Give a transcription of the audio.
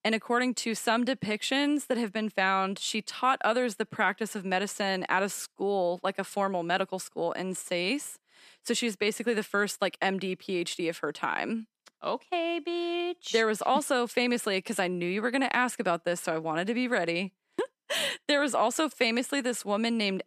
And according to some depictions that have been found, she taught others the practice of medicine at a school, like a formal medical school in SAIS. So she was basically the first like MD PhD of her time. Okay, bitch. There was also famously, because I knew you were gonna ask about this, so I wanted to be ready. there was also famously this woman named